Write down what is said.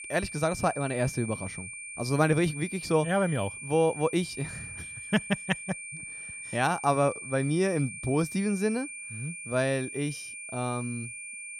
ehrlich gesagt, das war meine erste Überraschung. Also meine wirklich, wirklich so... Ja, bei mir auch. Wo, wo ich... ja, aber bei mir im positiven Sinne, mhm. weil ich ähm,